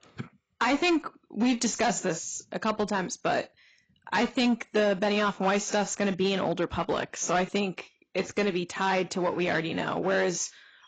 I think we've discussed this a couple of times, but I think the Benny Off and Weiss stuff's gonna be an older public. So I think it's gonna be tied to what we already know. Whereas